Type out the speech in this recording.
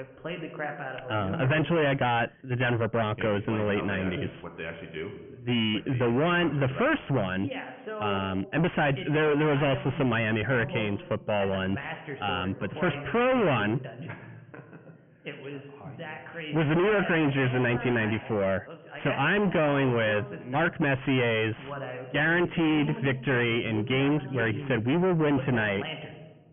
Uh, eventually, I got the Denver Broncos in the late '90s. The the one the first one, um, and besides, there there was also some Miami Hurricanes football ones, um, but the first pro one was the New York Rangers in 1994. So I'm going with Mark Messier's guaranteed victory in games where he said we will win tonight.